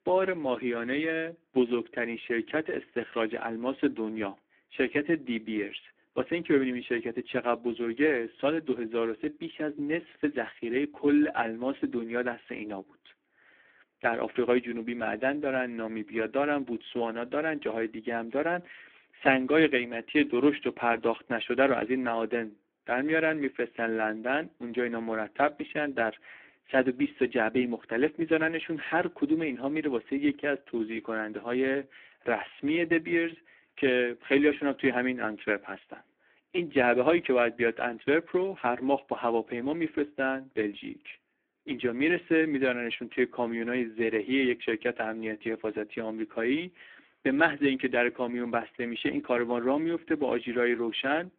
بار ماهیانه بزرگترین شرکت استخراج الماس دنیا شرکت دی بیرز. واسه این که ببینیم این شرکت چقدر بزرگه سال 2003 بیش از نصف ذخیره کل الماس دنیا دست اینا بود در آفریقای جنوبی معدن دارن نامیبیا دارن بوتسوانا دارن جاهای دیگه هم دارن سنگای قیمتی درشت و پرداخت نشده رو از این معادن در میارن میفرستن لندن اونجا اینا مرتب میشن در 120 جعبه مختلف میذارنشون هر کدوم اینها میره واسه یکی از توضیح کننده های رسمی ارس که خیلی هاشون هم توی همین انتورپ هستن این جعبه هایی که باید بیاد انتورپ رو هر ماه با هواپیما میفرستند بلژیک اینجا میرسه میذارنشون توی کامیونای زرهی یک شرکت امنیتی و حفاظتی آمریکایی به محض اینکه در کامیون بسته میشه این کاروان را میفته با آژیرای روشن